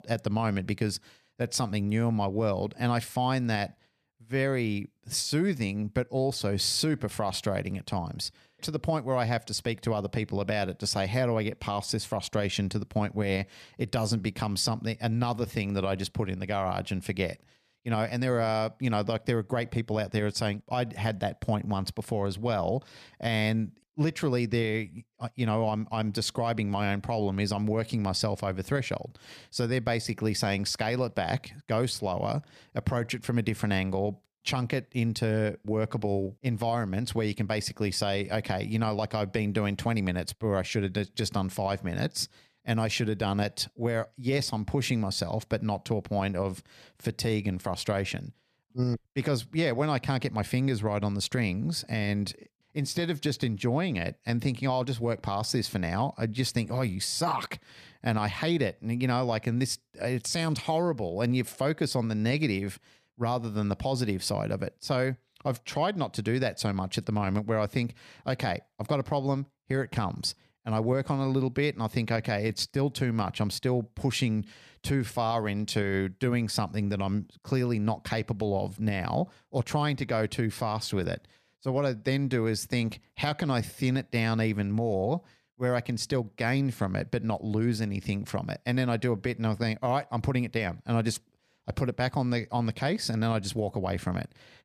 at the moment because that's something new in my world and I find that very soothing, but also super frustrating at times to the point where I have to speak to other people about it to say, How do I get past this frustration to the point where it doesn't become something, another thing that I just put in the garage and forget? You know, and there are, you know, like there are great people out there saying, I'd had that point once before as well. And, Literally, they're you know I'm I'm describing my own problem is I'm working myself over threshold. So they're basically saying scale it back, go slower, approach it from a different angle, chunk it into workable environments where you can basically say, okay, you know, like I've been doing twenty minutes where I should have just done five minutes, and I should have done it where yes, I'm pushing myself, but not to a point of fatigue and frustration, mm. because yeah, when I can't get my fingers right on the strings and. Instead of just enjoying it and thinking, oh, I'll just work past this for now, I just think, oh, you suck and I hate it. And, you know, like, and this, it sounds horrible. And you focus on the negative rather than the positive side of it. So I've tried not to do that so much at the moment where I think, okay, I've got a problem. Here it comes. And I work on it a little bit and I think, okay, it's still too much. I'm still pushing too far into doing something that I'm clearly not capable of now or trying to go too fast with it. So what I then do is think, how can I thin it down even more where I can still gain from it, but not lose anything from it. And then I do a bit and I think, all right, I'm putting it down. And I just I put it back on the on the case and then I just walk away from it.